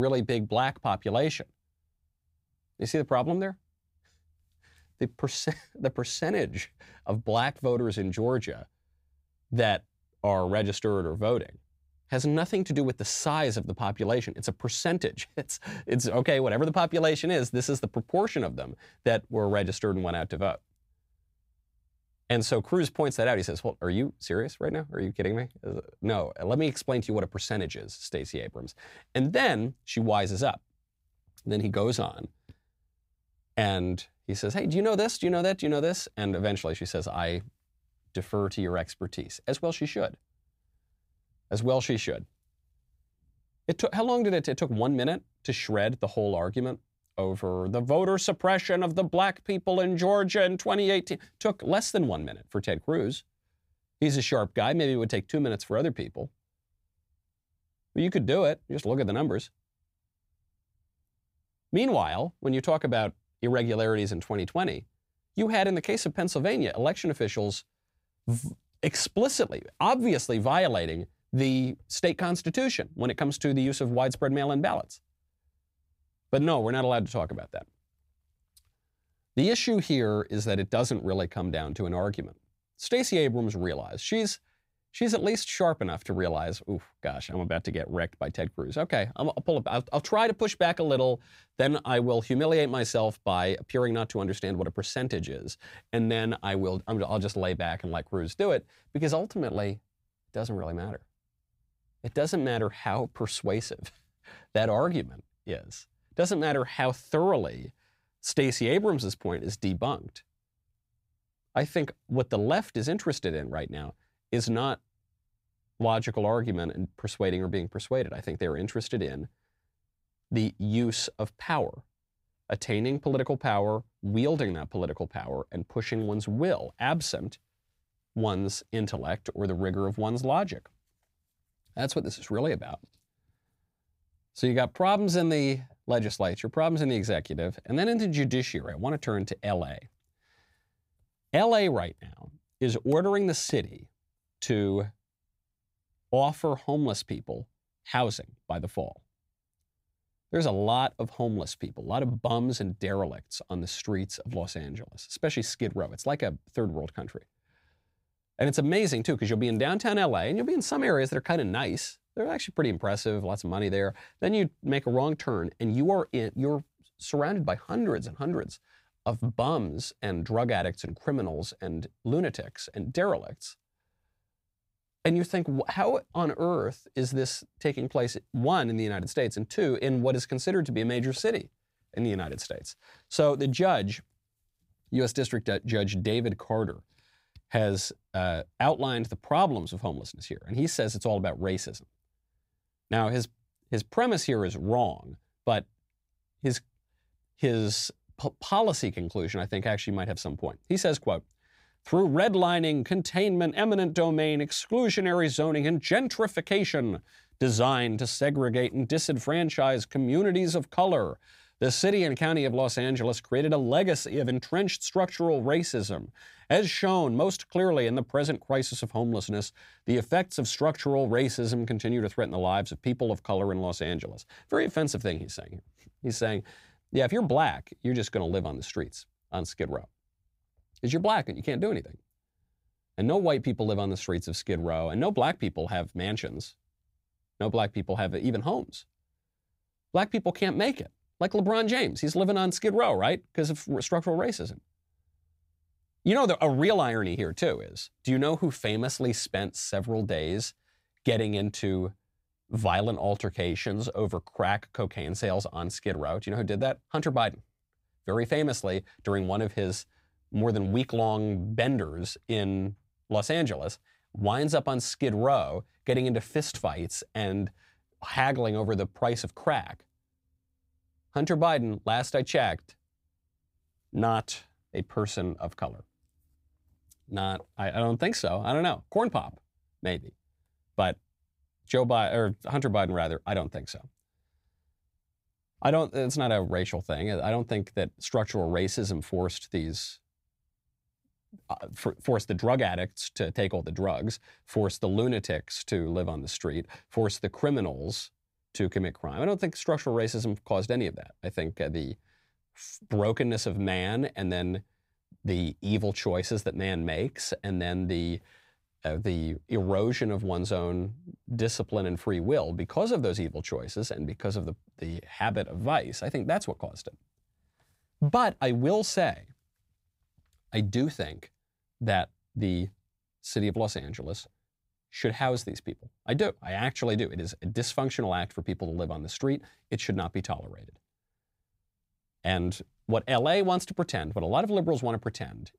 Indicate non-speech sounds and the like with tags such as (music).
big black population. You see the problem there? The percent, the percentage of black voters in Georgia that are registered or voting has nothing to do with the size of the population. It's a percentage. It's, it's okay. Whatever the population is, this is the proportion of them that were registered and went out to vote." And so Cruz points that out. He says, Well, are you serious right now? Are you kidding me? No, let me explain to you what a percentage is, Stacey Abrams. And then she wises up. And then he goes on and he says, Hey, do you know this? Do you know that? Do you know this? And eventually she says, I defer to your expertise. As well she should. As well she should. It took, how long did it take? It took one minute to shred the whole argument. Over the voter suppression of the black people in Georgia in 2018, took less than one minute for Ted Cruz. He's a sharp guy. Maybe it would take two minutes for other people. But you could do it. Just look at the numbers. Meanwhile, when you talk about irregularities in 2020, you had, in the case of Pennsylvania, election officials v- explicitly, obviously violating the state constitution when it comes to the use of widespread mail in ballots. But no, we're not allowed to talk about that. The issue here is that it doesn't really come down to an argument. Stacey Abrams realized, she's she's at least sharp enough to realize, oh gosh, I'm about to get wrecked by Ted Cruz. Okay, I'll, I'll, pull up. I'll, I'll try to push back a little, then I will humiliate myself by appearing not to understand what a percentage is, and then I will, I'll just lay back and let Cruz do it because ultimately, it doesn't really matter. It doesn't matter how persuasive (laughs) that argument is. Doesn't matter how thoroughly Stacy Abrams' point is debunked. I think what the left is interested in right now is not logical argument and persuading or being persuaded. I think they are interested in the use of power, attaining political power, wielding that political power, and pushing one's will, absent one's intellect or the rigor of one's logic. That's what this is really about. So you got problems in the Legislature, problems in the executive, and then into judiciary. I want to turn to LA. LA right now is ordering the city to offer homeless people housing by the fall. There's a lot of homeless people, a lot of bums and derelicts on the streets of Los Angeles, especially Skid Row. It's like a third world country. And it's amazing, too, because you'll be in downtown LA and you'll be in some areas that are kind of nice. They're actually pretty impressive, lots of money there. Then you make a wrong turn and you are in, you're surrounded by hundreds and hundreds of bums and drug addicts and criminals and lunatics and derelicts. And you think, wh- how on earth is this taking place, one, in the United States and two, in what is considered to be a major city in the United States? So the judge, U.S. District D- Judge David Carter, has uh, outlined the problems of homelessness here. And he says it's all about racism now his, his premise here is wrong but his, his po- policy conclusion i think actually might have some point he says quote through redlining containment eminent domain exclusionary zoning and gentrification designed to segregate and disenfranchise communities of color the city and county of los angeles created a legacy of entrenched structural racism as shown most clearly in the present crisis of homelessness the effects of structural racism continue to threaten the lives of people of color in los angeles very offensive thing he's saying he's saying yeah if you're black you're just going to live on the streets on skid row because you're black and you can't do anything and no white people live on the streets of skid row and no black people have mansions no black people have even homes black people can't make it like LeBron James, he's living on Skid Row, right? Because of structural racism. You know, the, a real irony here too is: Do you know who famously spent several days getting into violent altercations over crack cocaine sales on Skid Row? Do you know who did that? Hunter Biden, very famously during one of his more than week-long benders in Los Angeles, winds up on Skid Row, getting into fistfights and haggling over the price of crack. Hunter Biden, last I checked, not a person of color. Not, I, I don't think so. I don't know. Corn pop, maybe, but Joe Biden or Hunter Biden, rather, I don't think so. I don't. It's not a racial thing. I don't think that structural racism forced these, uh, for, forced the drug addicts to take all the drugs, forced the lunatics to live on the street, forced the criminals. To commit crime. I don't think structural racism caused any of that. I think uh, the f- brokenness of man and then the evil choices that man makes and then the, uh, the erosion of one's own discipline and free will because of those evil choices and because of the, the habit of vice, I think that's what caused it. But I will say, I do think that the city of Los Angeles. Should house these people. I do. I actually do. It is a dysfunctional act for people to live on the street. It should not be tolerated. And what LA wants to pretend, what a lot of liberals want to pretend,